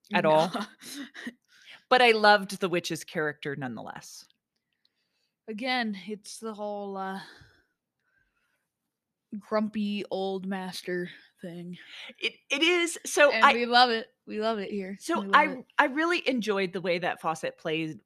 at no. all. but I loved the witch's character nonetheless. Again, it's the whole. Uh crumpy old master thing. It it is so and I, we love it. We love it here. So I it. I really enjoyed the way that Fawcett plays